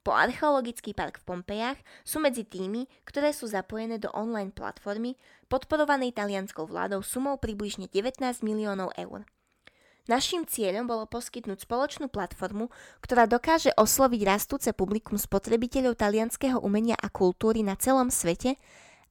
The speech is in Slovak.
po Archeologický park v Pompejach sú medzi tými, ktoré sú zapojené do online platformy podporovanej italianskou vládou sumou približne 19 miliónov eur. Naším cieľom bolo poskytnúť spoločnú platformu, ktorá dokáže osloviť rastúce publikum spotrebiteľov talianského umenia a kultúry na celom svete